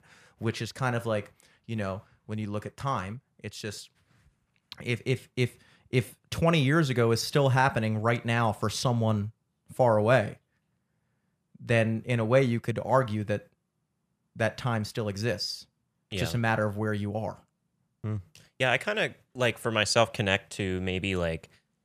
which is kind of like, you know, when you look at time, it's just if if if if twenty years ago is still happening right now for someone far away, then in a way you could argue that that time still exists. It's yeah. just a matter of where you are. Mm. Yeah, I kind of like for myself connect to maybe like